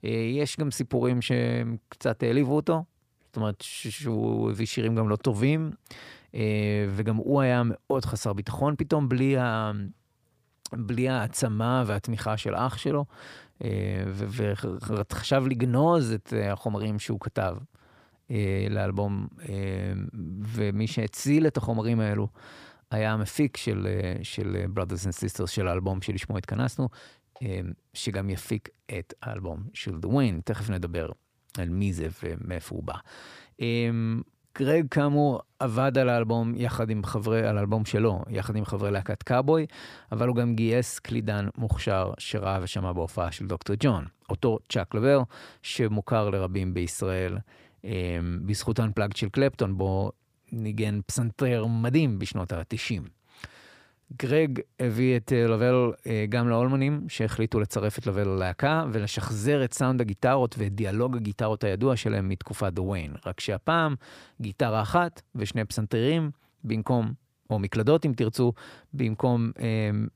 יש גם סיפורים שהם קצת העליבו אותו, זאת אומרת שהוא הביא שירים גם לא טובים, וגם הוא היה מאוד חסר ביטחון פתאום, בלי, ה, בלי העצמה והתמיכה של אח שלו, וחשב לגנוז את החומרים שהוא כתב לאלבום, ומי שהציל את החומרים האלו... היה המפיק של, של Brothers and Sisters, של האלבום שלשמו התכנסנו, שגם יפיק את האלבום של דוויין. תכף נדבר על מי זה ומאיפה הוא בא. גרג קאמו עבד על האלבום יחד עם חברי, על האלבום שלו יחד עם חברי להקת קאבוי, אבל הוא גם גייס קלידן מוכשר שראה ושמע בהופעה של דוקטור ג'ון, אותו צ'אק לבר, שמוכר לרבים בישראל בזכות ה של קלפטון, בו... ניגן פסנתר מדהים בשנות ה-90. גרג הביא את לבל גם לאולמנים, שהחליטו לצרף את לבל ללהקה ולשחזר את סאונד הגיטרות ואת דיאלוג הגיטרות הידוע שלהם מתקופת דוויין. רק שהפעם גיטרה אחת ושני פסנתרים, במקום, או מקלדות אם תרצו, במקום